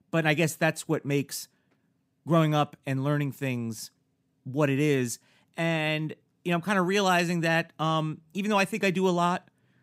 but I guess that's what makes growing up and learning things what it is. And you know, I'm kind of realizing that um even though I think I do a lot